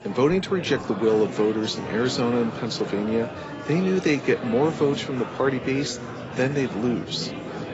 In voting to reject the will of voters in Arizona and Pennsylvania, they knew they'd get more votes from the party base than they'd lose.